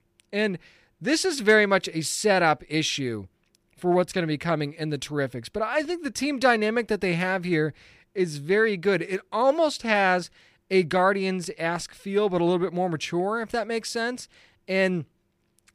and this is very much a setup issue for what's going to be coming in the terrifics but i think the team dynamic that they have here is very good. It almost has a Guardians ask feel, but a little bit more mature, if that makes sense. And